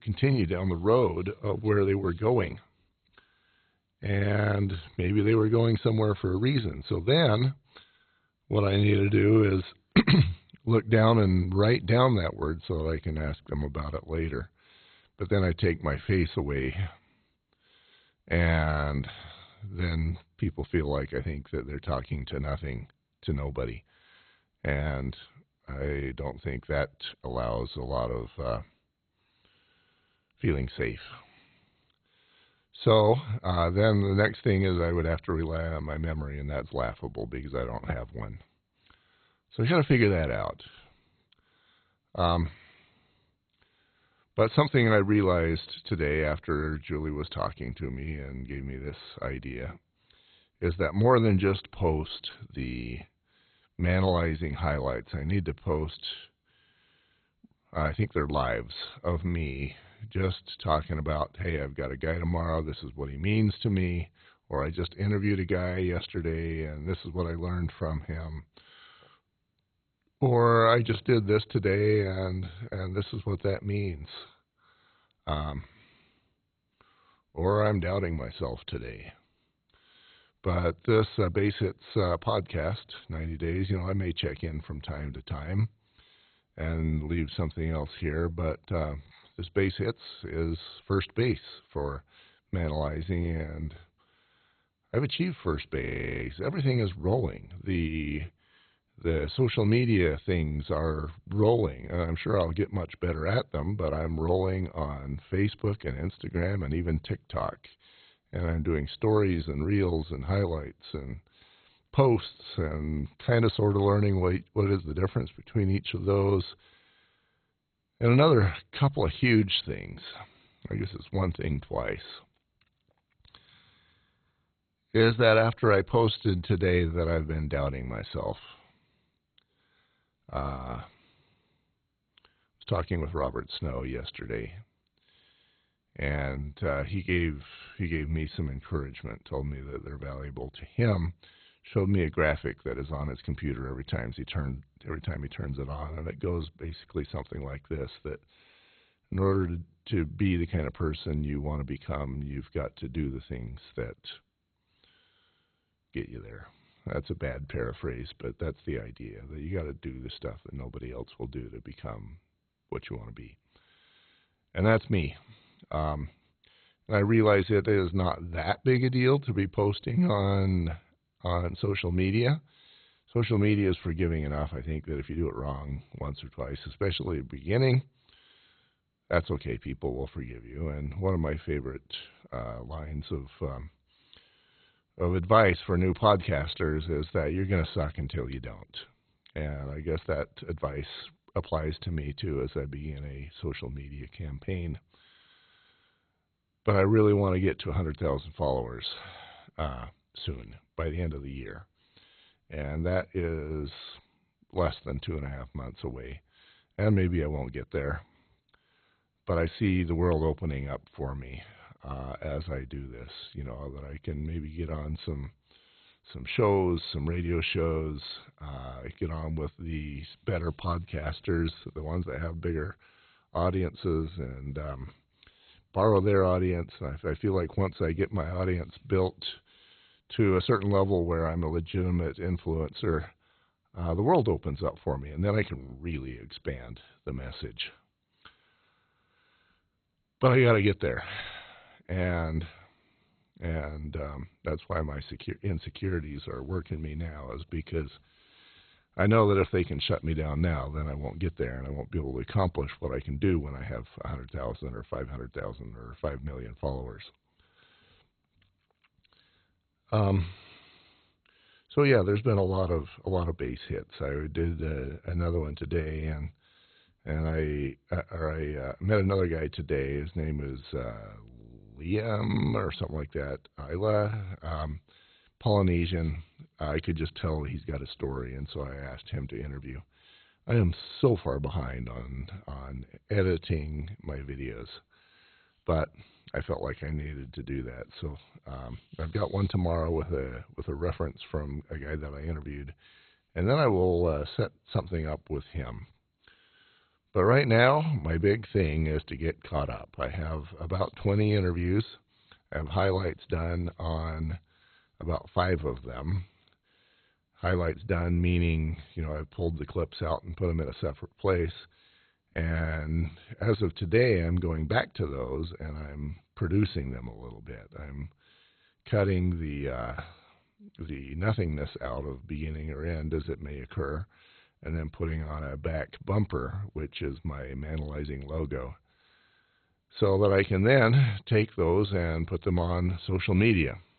continue down the road of where they were going. And maybe they were going somewhere for a reason. So then, what I need to do is look down and write down that word so that I can ask them about it later. But then I take my face away. And then people feel like I think that they're talking to nothing, to nobody. And I don't think that allows a lot of uh, feeling safe. So uh, then the next thing is I would have to rely on my memory, and that's laughable because I don't have one. So you got to figure that out. Um, but something I realized today after Julie was talking to me and gave me this idea, is that more than just post the mentalizing highlights, I need to post, uh, I think, their lives of me. Just talking about hey, I've got a guy tomorrow. This is what he means to me. Or I just interviewed a guy yesterday, and this is what I learned from him. Or I just did this today, and and this is what that means. Um, or I'm doubting myself today. But this uh, base hits uh, podcast, ninety days. You know, I may check in from time to time, and leave something else here, but. Uh, This base hits is first base for mentalizing. And I've achieved first base. Everything is rolling. The the social media things are rolling. And I'm sure I'll get much better at them, but I'm rolling on Facebook and Instagram and even TikTok. And I'm doing stories and reels and highlights and posts and kind of sort of learning what what is the difference between each of those. And another couple of huge things—I guess it's one thing twice—is that after I posted today that I've been doubting myself. Uh, I was talking with Robert Snow yesterday, and uh, he gave he gave me some encouragement. Told me that they're valuable to him showed me a graphic that is on his computer every time he turned every time he turns it on and it goes basically something like this that in order to be the kind of person you want to become, you've got to do the things that get you there. That's a bad paraphrase, but that's the idea that you gotta do the stuff that nobody else will do to become what you want to be. And that's me. Um, and I realize it is not that big a deal to be posting on on social media. Social media is forgiving enough. I think that if you do it wrong once or twice, especially at the beginning, that's okay. People will forgive you. And one of my favorite uh, lines of um, of advice for new podcasters is that you're going to suck until you don't. And I guess that advice applies to me too as I begin a social media campaign. But I really want to get to a 100,000 followers. Uh, soon by the end of the year and that is less than two and a half months away and maybe i won't get there but i see the world opening up for me uh, as i do this you know that i can maybe get on some some shows some radio shows uh, get on with the better podcasters the ones that have bigger audiences and um, borrow their audience And I, I feel like once i get my audience built to a certain level where I'm a legitimate influencer, uh, the world opens up for me, and then I can really expand the message. But I got to get there. And and um, that's why my insecurities are working me now, is because I know that if they can shut me down now, then I won't get there and I won't be able to accomplish what I can do when I have 100,000 or 500,000 or 5 million followers. Um, So yeah, there's been a lot of a lot of bass hits. I did uh, another one today, and and I uh, or I uh, met another guy today. His name is uh, Liam or something like that. Isla, um, Polynesian. I could just tell he's got a story, and so I asked him to interview. I am so far behind on on editing my videos, but. I felt like I needed to do that. So um, I've got one tomorrow with a, with a reference from a guy that I interviewed. And then I will uh, set something up with him. But right now, my big thing is to get caught up. I have about 20 interviews. I have highlights done on about five of them. Highlights done, meaning, you know, I've pulled the clips out and put them in a separate place. And as of today, I'm going back to those and I'm producing them a little bit. I'm cutting the, uh, the nothingness out of beginning or end as it may occur, and then putting on a back bumper, which is my mantelizing logo, so that I can then take those and put them on social media.